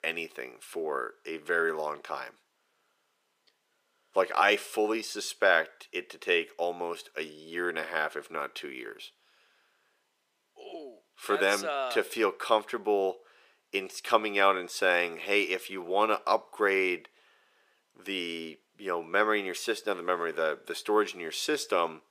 anything for a very long time. Like, I fully suspect it to take almost a year and a half, if not two years. Ooh, For them uh... to feel comfortable in coming out and saying, hey, if you want to upgrade the, you know, memory in your system, not the memory, the, the storage in your system,